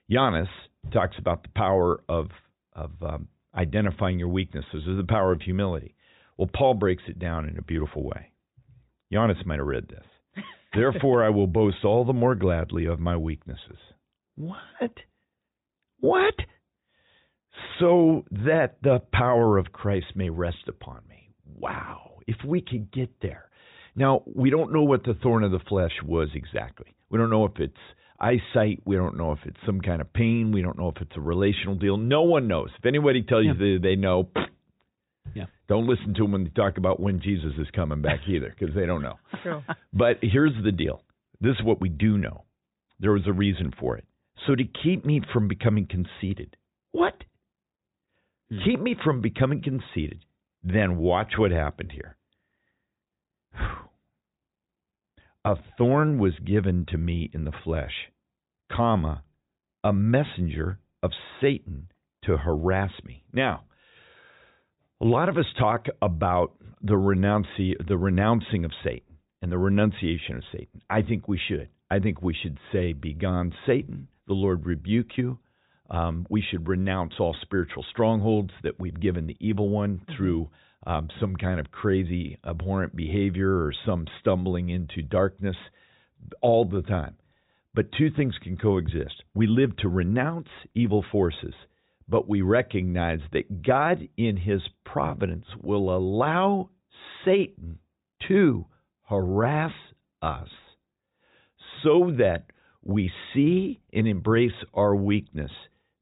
talks about the power of, of um, identifying your weaknesses, is the power of humility. Well, Paul breaks it down in a beautiful way. Giannis might have read this. Therefore, I will boast all the more gladly of my weaknesses. What? What? So that the power of Christ may rest upon me. Wow. If we could get there. Now, we don't know what the thorn of the flesh was exactly. We don't know if it's eyesight. We don't know if it's some kind of pain. We don't know if it's a relational deal. No one knows. If anybody tells yeah. you that they, they know, pfft, yeah. don't listen to them when they talk about when Jesus is coming back either, because they don't know. sure. But here's the deal this is what we do know. There was a reason for it. So to keep me from becoming conceited, what? Mm. Keep me from becoming conceited, then watch what happened here. Whew. A thorn was given to me in the flesh, comma, a messenger of Satan to harass me. Now, a lot of us talk about the, renounci- the renouncing of Satan and the renunciation of Satan, I think we should. I think we should say, Begone, Satan. The Lord rebuke you. Um, we should renounce all spiritual strongholds that we've given the evil one through um, some kind of crazy, abhorrent behavior or some stumbling into darkness all the time. But two things can coexist. We live to renounce evil forces, but we recognize that God, in his providence, will allow Satan to harass us. So that we see and embrace our weakness,